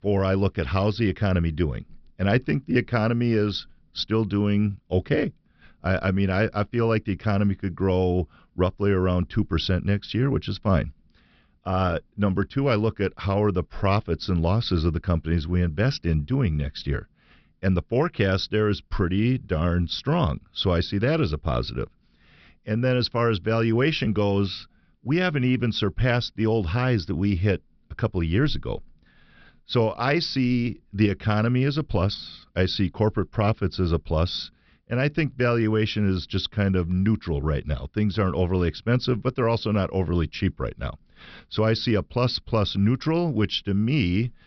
I look at how's the economy doing? And I think the economy is still doing okay. I, I mean, I, I feel like the economy could grow roughly around 2% next year, which is fine. Uh, number two, I look at how are the profits and losses of the companies we invest in doing next year? And the forecast there is pretty darn strong. So, I see that as a positive. And then, as far as valuation goes, we haven't even surpassed the old highs that we hit a couple of years ago. So I see the economy as a plus, I see corporate profits as a plus, and I think valuation is just kind of neutral right now. Things aren't overly expensive, but they're also not overly cheap right now. So I see a plus plus neutral, which to me